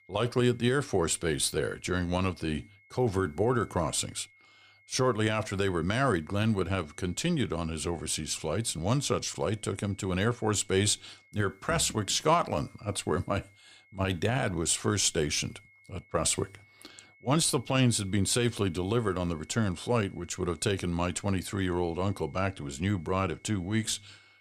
likely at the Air Force Base there during one of the covert border crossings. Shortly after they were married, Glenn would have continued on his overseas flights, and one such flight took him to an Air Force base near Presswick, Scotland. That's where my my dad was first stationed at Presswick. Once the planes had been safely delivered on the return flight, which would have taken my twenty three year old uncle back to his new bride of two weeks,